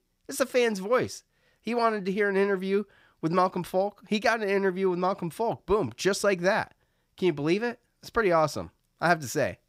it's a fan's voice he wanted to hear an interview with malcolm falk he got an interview with malcolm falk boom just like that can you believe it it's pretty awesome i have to say